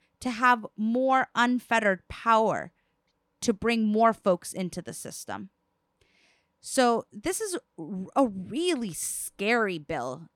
to have more unfettered power to bring more folks into the system. So this is a really scary bill,